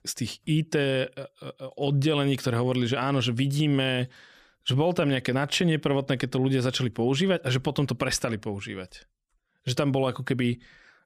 z tých IT oddelení, ktoré hovorili, že áno, že vidíme že bol tam nejaké nadšenie prvotné, keď to ľudia začali používať a že potom to prestali používať. Že tam bolo ako keby